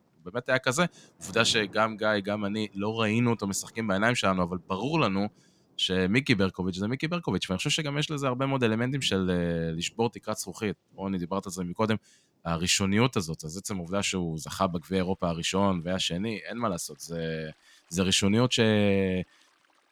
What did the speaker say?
הוא באמת היה כזה, עובדה שגם גיא, גם אני, לא ראינו אותו משחקים בעיניים שלנו, אבל ברור לנו, שמיקי ברקוביץ' זה מיקי ברקוביץ', ואני חושב שגם יש לזה הרבה מאוד אלמנטים של לשבור תקרת זכוכית, רוני, דיברת על זה מקודם, הראשוניות הזאת, אז עצם העובדה שהוא זכה בגביע אירופה הראשון והשני, אין מה לעשות, זה ראשוניות ש...